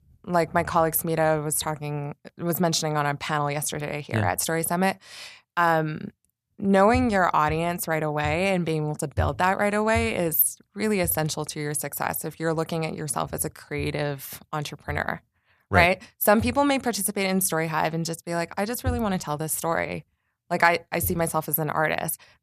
like my colleague Smita was talking was mentioning on a panel yesterday here yeah. at Story Summit, um, knowing your audience right away and being able to build that right away is really essential to your success. So if you're looking at yourself as a creative entrepreneur. Right. right. Some people may participate in Story Hive and just be like, "I just really want to tell this story." Like I, I see myself as an artist.